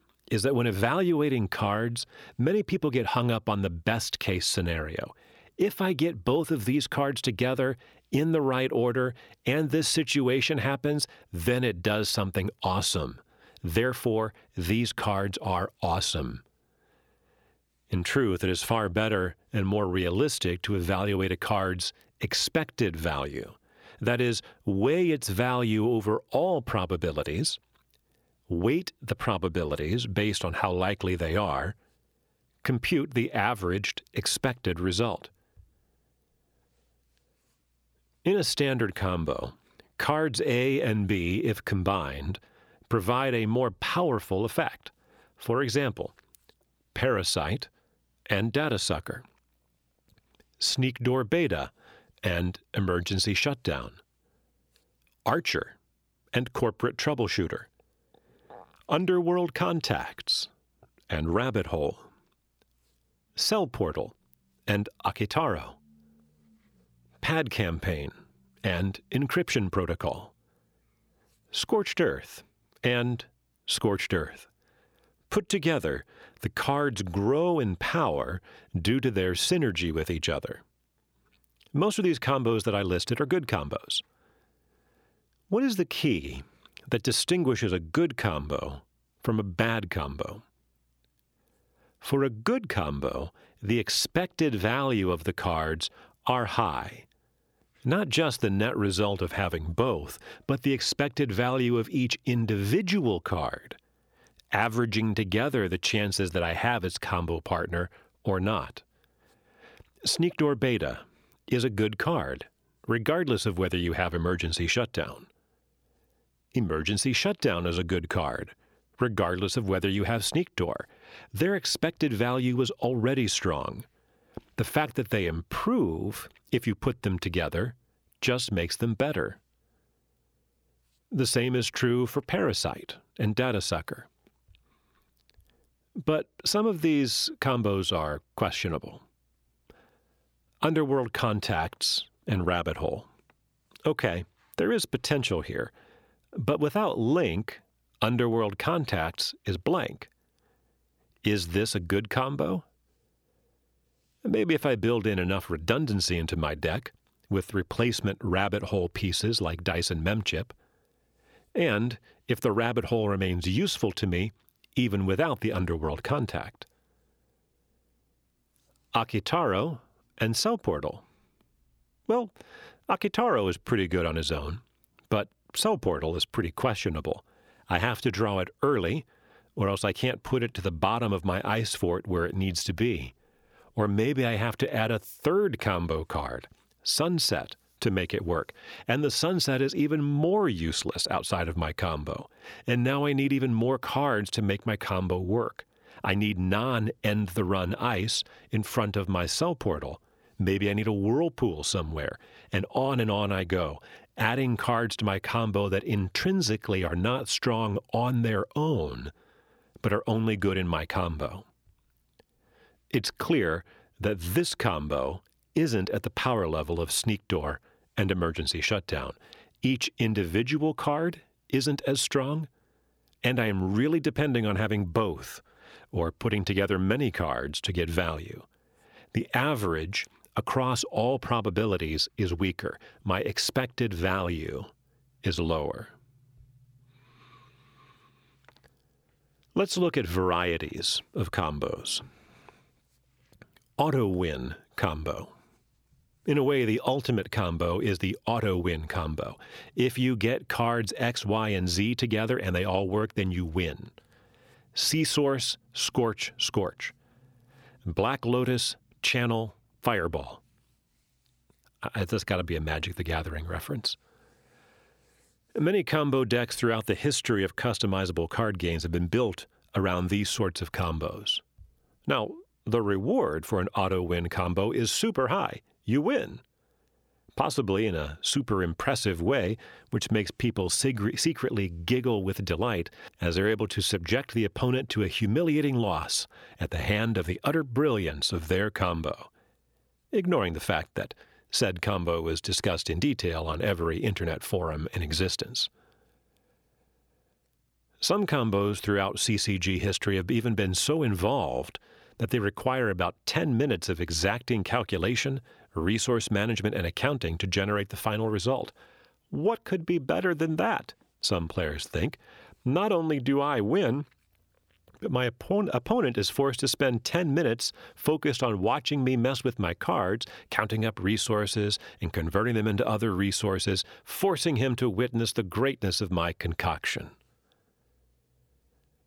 is that when evaluating cards, many people get hung up on the best case scenario. If I get both of these cards together in the right order, and this situation happens, then it does something awesome. Therefore, these cards are awesome. In truth, it is far better and more realistic to evaluate a card's expected value. That is, weigh its value over all probabilities, weight the probabilities based on how likely they are, compute the averaged expected result. In a standard combo, cards A and B, if combined, provide a more powerful effect. For example, Parasite. And Data Sucker, Sneak Door Beta, and Emergency Shutdown, Archer, and Corporate Troubleshooter, Underworld Contacts, and Rabbit Hole, Cell Portal, and Akitaro, Pad Campaign, and Encryption Protocol, Scorched Earth, and Scorched Earth, put together. The cards grow in power due to their synergy with each other. Most of these combos that I listed are good combos. What is the key that distinguishes a good combo from a bad combo? For a good combo, the expected value of the cards are high. Not just the net result of having both, but the expected value of each individual card averaging together the chances that I have its combo partner or not sneak door beta is a good card regardless of whether you have emergency shutdown emergency shutdown is a good card regardless of whether you have sneak door their expected value was already strong the fact that they improve if you put them together just makes them better the same is true for parasite and data sucker but some of these combos are questionable. Underworld Contacts and Rabbit Hole. OK, there is potential here, but without Link, Underworld Contacts is blank. Is this a good combo? Maybe if I build in enough redundancy into my deck with replacement rabbit hole pieces like Dyson Memchip, and if the rabbit hole remains useful to me, even without the underworld contact akitaro and cell portal well akitaro is pretty good on his own but cell portal is pretty questionable i have to draw it early or else i can't put it to the bottom of my ice fort where it needs to be or maybe i have to add a third combo card sunset to make it work and the sunset is even more useless outside of my combo and now I need even more cards to make my combo work. I need non end the run ice in front of my cell portal. Maybe I need a whirlpool somewhere. And on and on I go, adding cards to my combo that intrinsically are not strong on their own, but are only good in my combo. It's clear that this combo isn't at the power level of sneak door and emergency shutdown. Each individual card. Isn't as strong, and I am really depending on having both or putting together many cards to get value. The average across all probabilities is weaker. My expected value is lower. Let's look at varieties of combos. Auto win combo. In a way, the ultimate combo is the auto win combo. If you get cards X, Y, and Z together and they all work, then you win. Sea Source, Scorch, Scorch. Black Lotus, Channel, Fireball. That's got to be a Magic the Gathering reference. Many combo decks throughout the history of customizable card games have been built around these sorts of combos. Now, the reward for an auto win combo is super high you win possibly in a super impressive way which makes people sig- secretly giggle with delight as they're able to subject the opponent to a humiliating loss at the hand of the utter brilliance of their combo ignoring the fact that said combo was discussed in detail on every internet forum in existence some combos throughout ccg history have even been so involved that they require about 10 minutes of exacting calculation Resource management and accounting to generate the final result. What could be better than that? Some players think. Not only do I win, but my oppo- opponent is forced to spend 10 minutes focused on watching me mess with my cards, counting up resources and converting them into other resources, forcing him to witness the greatness of my concoction.